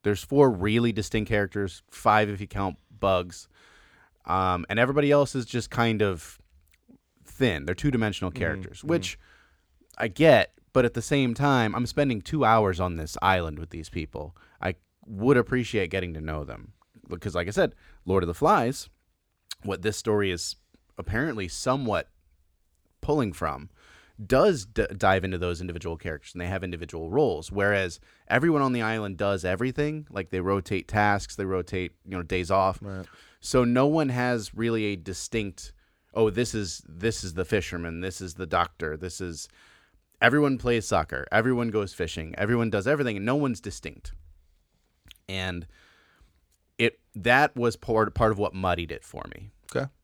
there's four really distinct characters five if you count bugs um, and everybody else is just kind of thin they're two dimensional characters mm-hmm. which i get but at the same time i'm spending 2 hours on this island with these people i would appreciate getting to know them because like i said lord of the flies what this story is apparently somewhat pulling from does d- dive into those individual characters and they have individual roles whereas everyone on the island does everything like they rotate tasks they rotate you know days off right. so no one has really a distinct oh this is this is the fisherman this is the doctor this is Everyone plays soccer. everyone goes fishing. everyone does everything and no one's distinct and it that was part, part of what muddied it for me okay